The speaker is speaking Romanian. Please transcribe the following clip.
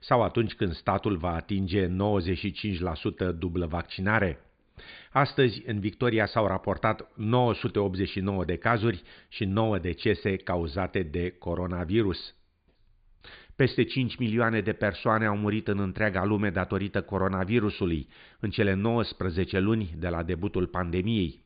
sau atunci când statul va atinge 95% dublă vaccinare. Astăzi, în Victoria s-au raportat 989 de cazuri și 9 decese cauzate de coronavirus. Peste 5 milioane de persoane au murit în întreaga lume datorită coronavirusului în cele 19 luni de la debutul pandemiei.